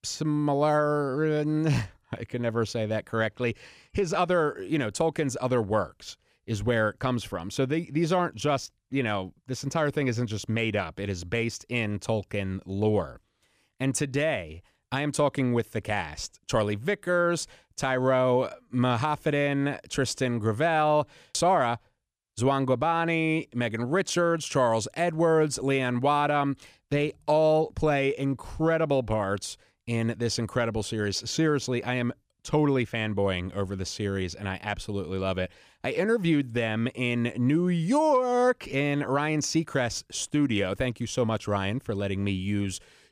similar, and I can never say that correctly, his other, you know, Tolkien's other works. Is where it comes from. So they, these aren't just, you know, this entire thing isn't just made up. It is based in Tolkien lore. And today, I am talking with the cast Charlie Vickers, Tyro Mahafidin, Tristan Gravel, Sara, Zwang Gobani, Megan Richards, Charles Edwards, Leanne Wadham. They all play incredible parts in this incredible series. Seriously, I am totally fanboying over the series and i absolutely love it i interviewed them in new york in ryan seacrest's studio thank you so much ryan for letting me use